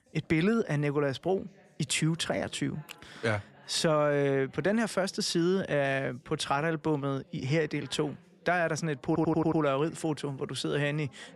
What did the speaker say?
et billede af Nicolás Bro i 2023. Ja. Så øh, på den her første side af portrætalbummet i, her i del 2, der er der sådan et foto, hvor du sidder her i